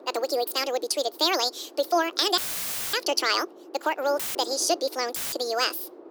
that the WikiLeaks founder would be treated fairly before and after trial, the court ruled that he should be flown to the US.